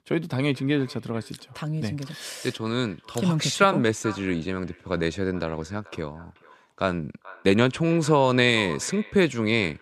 저희도 당연히 징계 절차 들어갈 수 있죠. 당연히 징계 네. 절차. 근데 저는 더 확실한 계시고. 메시지를 이재명 대표가 내셔야 된다라고 생각해요. 약 그러니까 내년 총선의 승패 중에